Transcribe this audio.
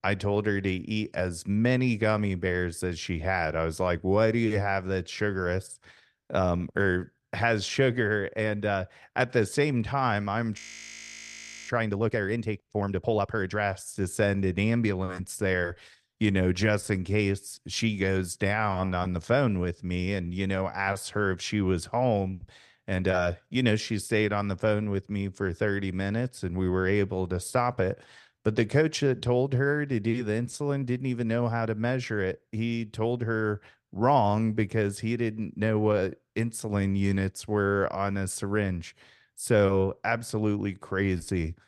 i told her to eat as many gummy bears as she had i was like why do you have that sugarous um, or has sugar and uh at the same time i'm trying to look at her intake form to pull up her address to send an ambulance there you know just in case she goes down on the phone with me and you know ask her if she was home and uh, you know she stayed on the phone with me for thirty minutes, and we were able to stop it. But the coach that told her to do the insulin didn't even know how to measure it. He told her wrong because he didn't know what insulin units were on a syringe. So absolutely crazy.